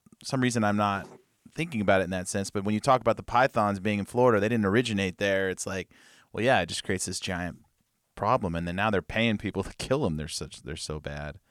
some reason. I'm not thinking about it in that sense. But when you talk about the pythons being in Florida, they didn't originate there. It's like, well, yeah, it just creates this giant. Problem, and then now they're paying people to kill them. They're such, they're so bad,